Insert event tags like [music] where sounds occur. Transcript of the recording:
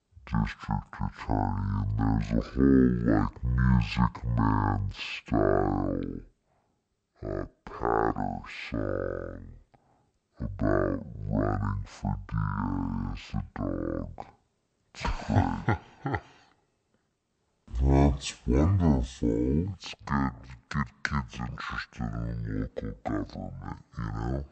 district attorney, and there's a whole like music man style uh, patter song about running for DA as a dog. It's great. [laughs] That's wonderful. It's good. To get kids interested in local government, you know?